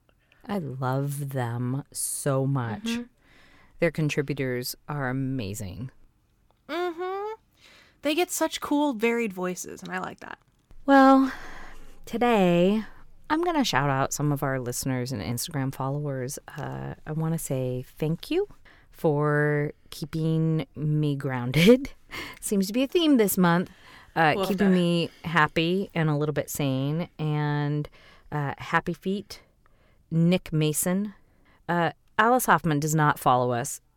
I love them so much. Mm-hmm. Their contributors are amazing. Mhm. They get such cool, varied voices, and I like that. Well, today I'm gonna shout out some of our listeners and Instagram followers. Uh, I want to say thank you for keeping me grounded. Seems to be a theme this month. Uh, well, keeping uh, me happy and a little bit sane. And uh, Happy Feet. Nick Mason. Uh, Alice Hoffman does not follow us